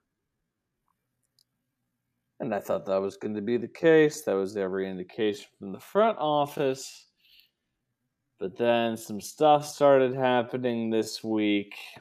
And I thought that was going to be the case; that was every indication from the front office. But then some stuff started happening this week,